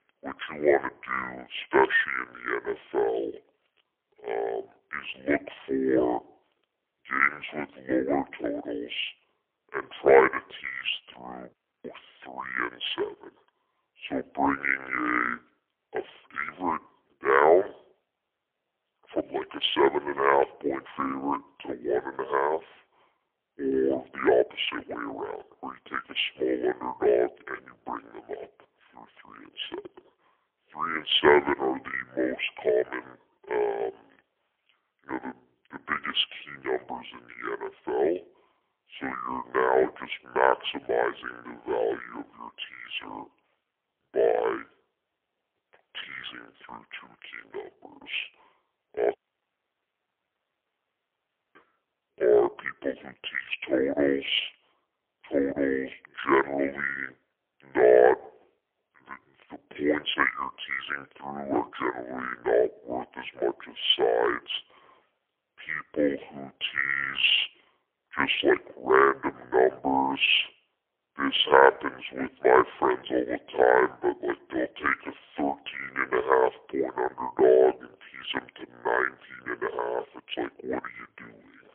what you want to do, especially in the NFL, um, is look for games with lower totals and try to tease through both three and seven. So bringing a, a favorite down from like a seven and a half point favorite to one and a half, or the opposite way around, where you take a small underdog and you bring them up through three and seven. Three and seven are the most common, um, you know, the the biggest key numbers in the NFL. So you're now just maximizing the value of your teaser by teasing through two key numbers. Uh, made are people who tease totals. Totals generally not. The, the points that you're teasing through are generally not worth as much as sides people who tease just like random numbers this happens with my friends all the time but like they'll take a 13 and a half point underdog and tease them to 19 and a half it's like what are you doing